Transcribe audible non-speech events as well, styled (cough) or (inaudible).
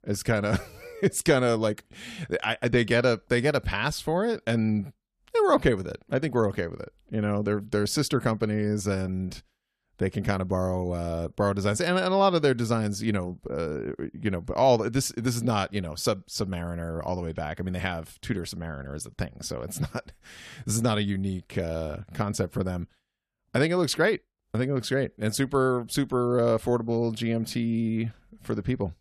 it's kind of (laughs) it's kind of like I, they get a they get a pass for it and we're okay with it i think we're okay with it you know they're they're sister companies and they can kind of borrow uh borrow designs and, and a lot of their designs you know uh, you know but all this this is not you know sub submariner all the way back i mean they have tudor submariner as a thing so it's not this is not a unique uh concept for them i think it looks great i think it looks great and super super uh, affordable gmt for the people